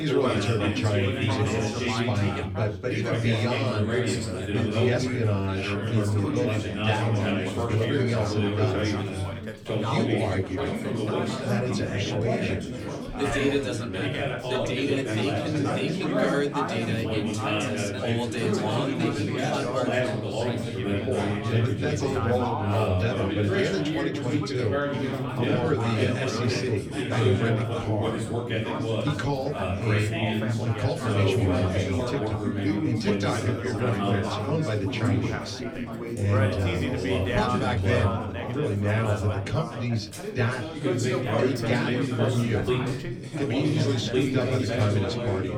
Obie and I did JV when they had that JV team. They broadcast games on the radio, and I did them with Obi. and I remember. Watching Nazi one time in his first year when he was really overweight, and I told Obi, "I said, you know, from the waist up, he's a heck of a player." and he kind of paused and looked and he laughed. He said, "Yeah, I guess you're right." And boy, once Nas got in shape, and who would have thought he would have been the guy that lasted the longest from that '98 right. championship team? Uh, but I mean, just, freshman year when he could barely get on the court, you know, and and that you know shows you what the what his work ethic was. Uh, great hands, so uh, just hard worker. Maybe what stands uh, about Nas Jamal Mashburn. Oh boy, I loved watching him play. Uh, you could make the argument, maybe the most complete, one of the most complete Kentucky basketball players